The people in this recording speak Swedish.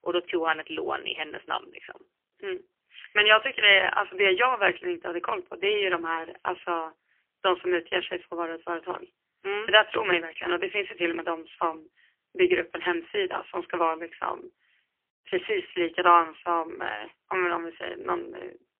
Och Då tog han ett lån i hennes namn. Liksom. Mm. Men jag tycker Det är alltså det jag verkligen inte hade koll på det är ju de här, alltså de som utger sig för att vara ett företag. Mm. För det, tror jag verkligen. Och det finns ju till och med de som bygger upp en hemsida som ska vara liksom precis likadan som... om någon vill säga, någon,